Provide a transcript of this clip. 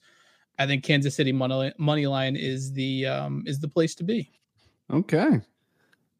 i think kansas city money, money line is the um, is the place to be okay